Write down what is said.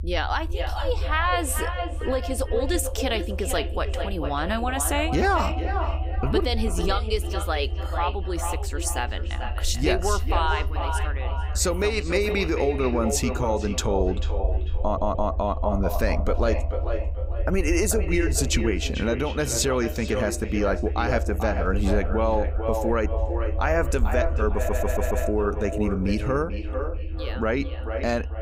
yeah I think he has like his oldest kid I think is like what twenty one I want to say yeah like, but what? then his youngest is like probably six or seven now because yes. they were five when they started so may, maybe maybe the older ones he called and told on, on, on the thing but like. I mean it is a weird situation and I don't necessarily think it has to be like well I have to vet her and he's like well before I I have to vet her before they can even meet her yeah right and